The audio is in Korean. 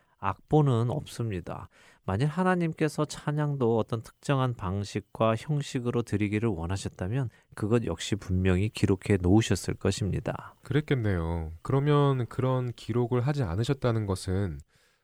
악보는 없습니다. 만일 하나님께서 찬양도 어떤 특정한 방식과 형식으로 드리기를 원하셨다면 그것 역시 분명히 기록해 놓으셨을 것입니다. 그랬겠네요. 그러면 그런 기록을 하지 않으셨다는 것은